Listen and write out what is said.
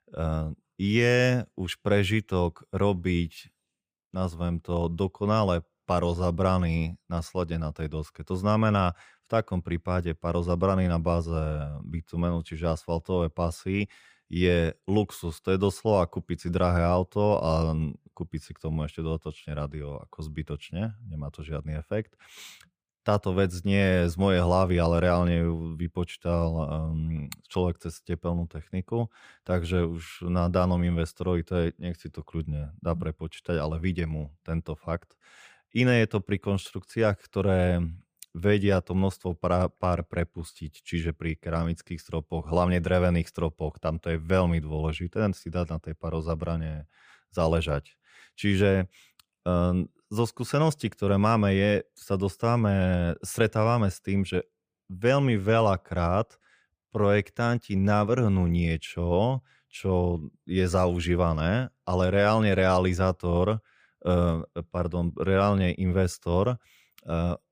je už prežitok robiť, nazvem to, dokonale parozabraný na slede na tej doske. To znamená, v takom prípade parozabraný na báze bitumenu, čiže asfaltové pasy, je luxus. To je doslova kúpiť si drahé auto a kúpiť si k tomu ešte dodatočne rádio ako zbytočne, nemá to žiadny efekt. Táto vec nie je z mojej hlavy, ale reálne ju vypočítal človek cez tepelnú techniku. Takže už na danom investorovi to je, to kľudne dá prepočítať, ale vyjde mu tento fakt. Iné je to pri konštrukciách, ktoré vedia to množstvo pár prepustiť. Čiže pri keramických stropoch, hlavne drevených stropoch, tam to je veľmi dôležité. Ten si dať na tej parozabranie záležať. Čiže e, zo skúseností, ktoré máme, je, sa dostávame, stretávame s tým, že veľmi veľakrát projektanti navrhnú niečo, čo je zaužívané, ale reálne realizátor, e, pardon, reálne investor e,